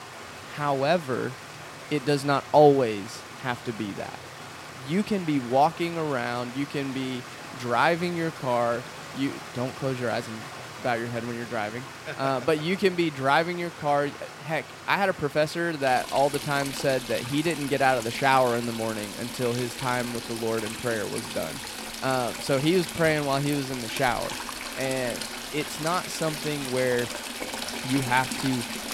however it does not always have to be that you can be walking around you can be driving your car you don't close your eyes and about your head when you're driving. Uh, but you can be driving your car. Heck, I had a professor that all the time said that he didn't get out of the shower in the morning until his time with the Lord in prayer was done. Um, so he was praying while he was in the shower. And it's not something where you have to